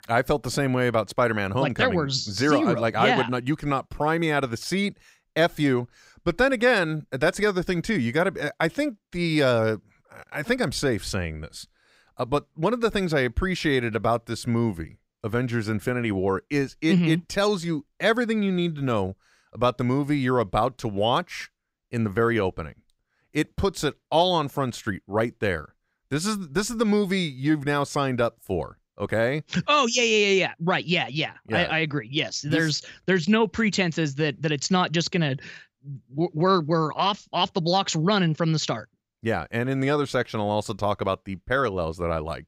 I felt the same way about Spider-Man Homecoming. Like there were zero. zero, like yeah. I would not. You cannot pry me out of the seat. F you. But then again, that's the other thing too. You got to. I think the. Uh, I think I'm safe saying this, uh, but one of the things I appreciated about this movie, Avengers: Infinity War, is it, mm-hmm. it tells you everything you need to know about the movie you're about to watch in the very opening it puts it all on front street right there this is this is the movie you've now signed up for okay oh yeah yeah yeah yeah right yeah yeah, yeah. I, I agree yes this, there's there's no pretenses that that it's not just gonna we're we're off off the blocks running from the start yeah and in the other section i'll also talk about the parallels that i